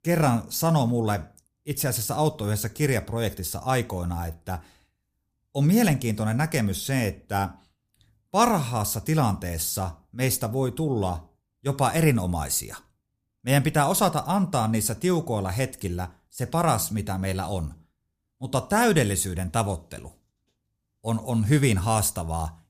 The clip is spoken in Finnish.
kerran sanoi mulle itse asiassa auttoi yhdessä kirjaprojektissa aikoina, että on mielenkiintoinen näkemys se, että parhaassa tilanteessa meistä voi tulla jopa erinomaisia. Meidän pitää osata antaa niissä tiukoilla hetkillä se paras, mitä meillä on. Mutta täydellisyyden tavoittelu on, on hyvin haastavaa,